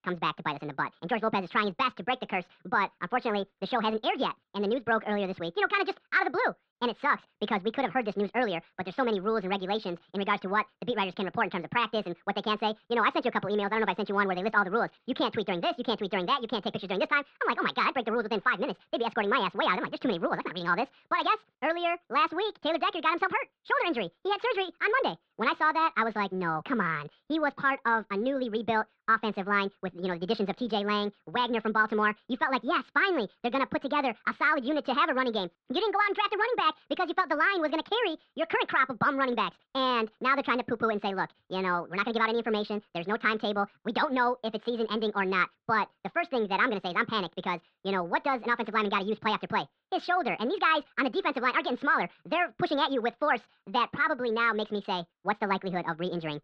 comes back to bite us in the butt. And George Lopez is trying his best to break the curse, but unfortunately, the show hasn't aired yet and the news broke earlier this week, you know, kind of just out of the blue. And it sucks. Because we could have heard this news earlier, but there's so many rules and regulations in regards to what the beat writers can report in terms of practice and what they can't say. You know, I've sent you a couple emails. I don't know if I've sent you one where they list all the rules. You can't tweet during this. You can't tweet during that. You can't take pictures during this time. I'm like, oh my God, I'd break the rules within five minutes. They'd be escorting my ass way out of them. I'm like, there's too many rules. I'm not reading all this. But I guess earlier last week, Taylor Decker got himself hurt shoulder injury. He had surgery on Monday. When I saw that, I was like, "No, come on." He was part of a newly rebuilt offensive line with, you know, the additions of T.J. Lang, Wagner from Baltimore. You felt like, yes, finally, they're going to put together a solid unit to have a running game. You didn't go out and draft a running back because you felt the line was going to carry your current crop of bum running backs. And now they're trying to poo-poo it and say, "Look, you know, we're not going to give out any information. There's no timetable. We don't know if it's season ending or not, but the first thing that I'm going to say is I'm panicked because, you know, what does an offensive lineman got to use play after play? His shoulder. And these guys on the defensive line are getting smaller. They're pushing at you with force that probably now makes me say what's the likelihood of re-injuring